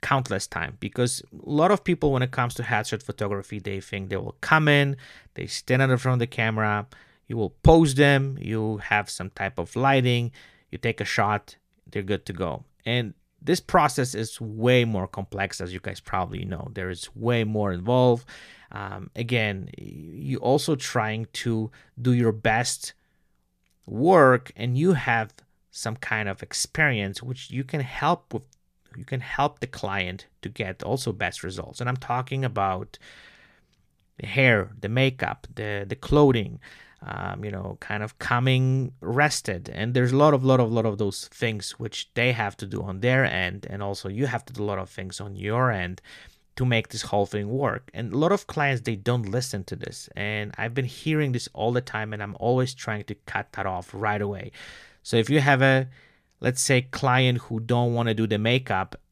countless times because a lot of people, when it comes to headshot photography, they think they will come in, they stand in the front of the camera, you will pose them, you have some type of lighting, you take a shot, they're good to go. And this process is way more complex, as you guys probably know. There is way more involved. Um, again, you also trying to do your best work, and you have. Some kind of experience which you can help with, you can help the client to get also best results. And I'm talking about the hair, the makeup, the the clothing, um, you know, kind of coming rested. And there's a lot of lot of lot of those things which they have to do on their end, and also you have to do a lot of things on your end to make this whole thing work. And a lot of clients they don't listen to this, and I've been hearing this all the time, and I'm always trying to cut that off right away. So if you have a, let's say, client who don't want to do the makeup,